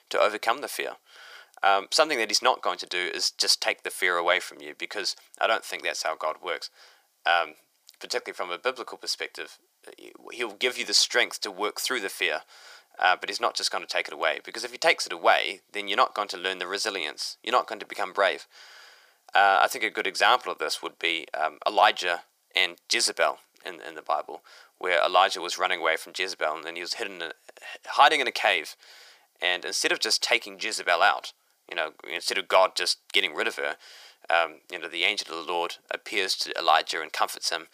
to overcome the fear. Um, something that He's not going to do is just take the fear away from you, because I don't think that's how God works, um, particularly from a biblical perspective. He'll give you the strength to work through the fear, uh, but he's not just going to take it away because if he takes it away, then you're not going to learn the resilience. You're not going to become brave. Uh, I think a good example of this would be um, Elijah and Jezebel in, in the Bible, where Elijah was running away from Jezebel and then he was hidden hiding in a cave. and instead of just taking Jezebel out, you know, instead of God just getting rid of her, um, you know the Angel of the Lord appears to Elijah and comforts him,